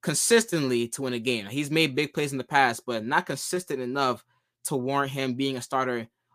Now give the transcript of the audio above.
consistently to win a game. He's made big plays in the past, but not consistent enough to warrant him being a starter